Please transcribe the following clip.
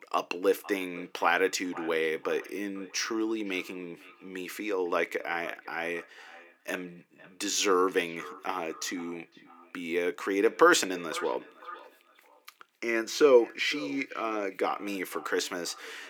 uplifting platitude way, but in truly making me feel like I, I am deserving uh, to be a creative person in this world. And so she uh, got me for Christmas